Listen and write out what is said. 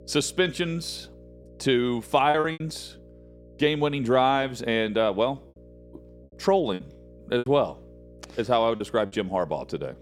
suspensions to firings, game-winning drives, and uh, well trolling as well is how i would describe jim harbaugh today